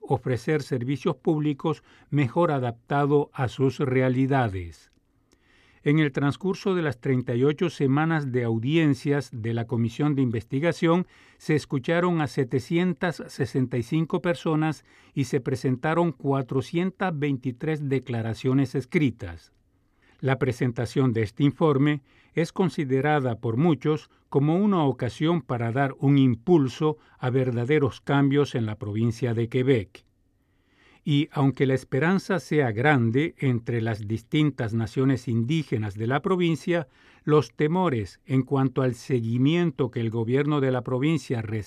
ofrecer servicios públicos mejor adaptado a sus realidades. En el transcurso de las 38 semanas de audiencias de la Comisión de Investigación se escucharon a 765 personas y se presentaron 423 declaraciones escritas. La presentación de este informe es considerada por muchos como una ocasión para dar un impulso a verdaderos cambios en la provincia de Quebec. Y aunque la esperanza sea grande entre las distintas naciones indígenas de la provincia, los temores en cuanto al seguimiento que el gobierno de la provincia